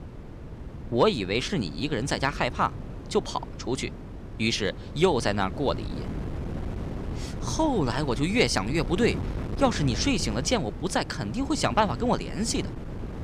。我以为是你一个人在家害怕，就跑了出去，于是又在那儿过了一夜。后来我就越想越不对，要是你睡醒了见我不在，肯定会想办法跟我联系的